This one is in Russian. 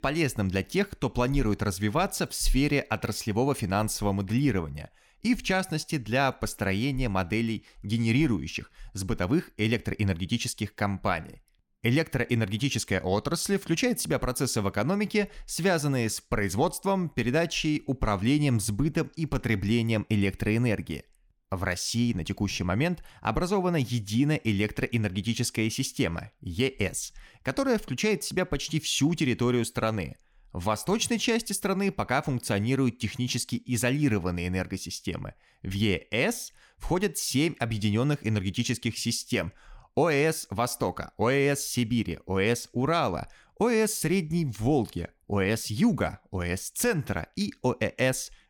полезным для тех, кто планирует развиваться в сфере отраслевого финансового моделирования и, в частности, для построения моделей генерирующих с бытовых электроэнергетических компаний. Электроэнергетическая отрасль включает в себя процессы в экономике, связанные с производством, передачей, управлением, сбытом и потреблением электроэнергии. В России на текущий момент образована единая электроэнергетическая система ЕС, которая включает в себя почти всю территорию страны. В восточной части страны пока функционируют технически изолированные энергосистемы. В ЕС входят 7 объединенных энергетических систем ОС Востока, ОС Сибири, ОС Урала, ОС Средней Волги, ОС Юга, ОС Центра и ОС